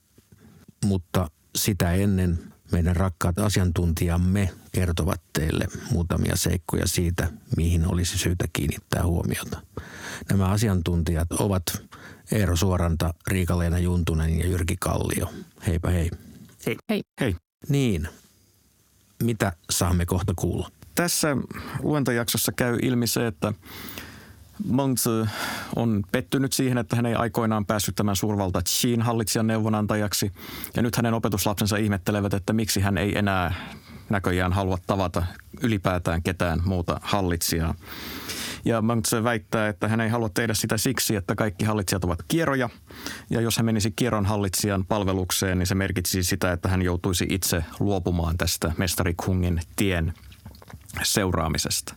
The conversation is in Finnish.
mutta sitä ennen meidän rakkaat asiantuntijamme. Kertovat teille muutamia seikkoja siitä, mihin olisi syytä kiinnittää huomiota. Nämä asiantuntijat ovat Eero-suoranta, Riikaleena Juntunen ja Jyrki Kallio. Heipä hei. Hei. hei. hei. Niin, mitä saamme kohta kuulla? Tässä uentajaksossa käy ilmi se, että Monks on pettynyt siihen, että hän ei aikoinaan päässyt tämän suurvalta-Chin hallitsijan neuvonantajaksi. Ja nyt hänen opetuslapsensa ihmettelevät, että miksi hän ei enää näköjään halua tavata ylipäätään ketään muuta hallitsijaa. Ja Mengtse väittää, että hän ei halua tehdä sitä siksi, että kaikki hallitsijat ovat kieroja, Ja jos hän menisi kierron hallitsijan palvelukseen, niin se merkitsisi sitä, että hän joutuisi itse luopumaan tästä mestari Kungin tien seuraamisesta.